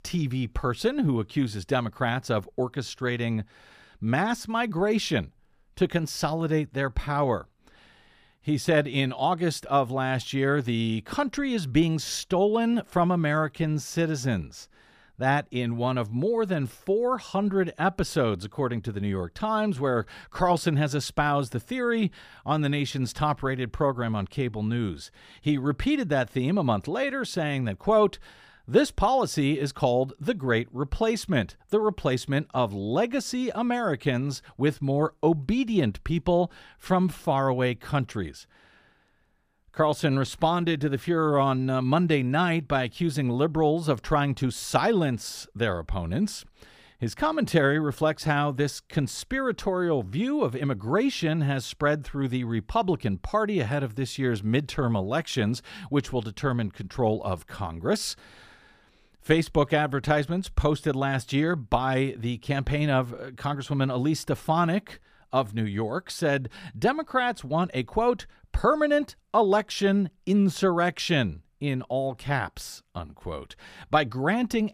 TV person who accuses Democrats of orchestrating mass migration to consolidate their power. He said in August of last year the country is being stolen from American citizens that in one of more than 400 episodes according to the new york times where carlson has espoused the theory on the nation's top-rated program on cable news he repeated that theme a month later saying that quote this policy is called the great replacement the replacement of legacy americans with more obedient people from faraway countries Carlson responded to the Fuhrer on uh, Monday night by accusing liberals of trying to silence their opponents. His commentary reflects how this conspiratorial view of immigration has spread through the Republican Party ahead of this year's midterm elections, which will determine control of Congress. Facebook advertisements posted last year by the campaign of Congresswoman Elise Stefanik of new york said democrats want a quote permanent election insurrection in all caps unquote by granting